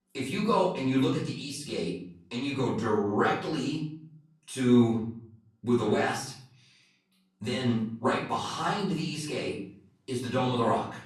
if you go and you look at the east gate and you go directly to with the west then right behind the east gate is the dome of the rock.